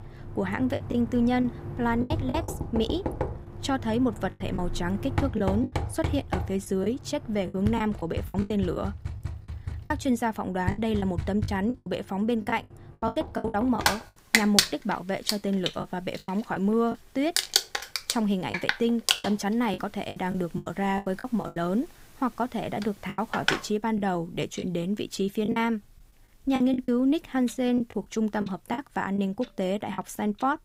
của hãng vệ tinh tư nhân Planet Labs, Mỹ, cho thấy một vật thể màu trắng kích thước lớn xuất hiện ở phía dưới chết về hướng nam của bệ phóng tên lửa. Các chuyên gia phỏng đoán đây là một tấm chắn của bệ phóng bên cạnh, có kết cấu đóng mở, nhằm mục đích bảo vệ cho tên lửa và bệ phóng khỏi mưa, tuyết trong hình ảnh vệ tinh, tấm chắn này có thể đang được mở ra với góc mở lớn hoặc có thể đã được tháo khỏi vị trí ban đầu để chuyển đến vị trí phía nam. Nhà nghiên cứu Nick Hansen thuộc Trung tâm Hợp tác và An ninh Quốc tế Đại học Stanford,